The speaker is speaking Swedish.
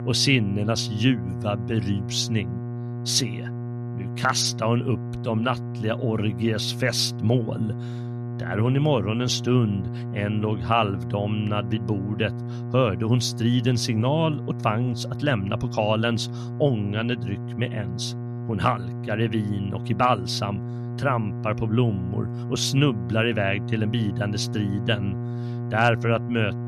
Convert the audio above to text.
och sinnenas ljuva berusning. Se, nu kastar hon upp de nattliga orgies festmål. Där hon i morgonen stund en låg halvdomnad vid bordet hörde hon stridens signal och tvangs att lämna pokalens ångande dryck med ens. Hon halkar i vin och i balsam, trampar på blommor och snubblar iväg till den bidande striden. Därför, att mö-